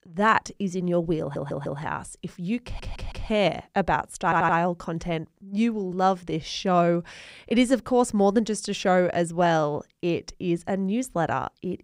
that is in your wheelhouse if you care about style content you will love this show it is of course more than just a show as well it is a newsletter it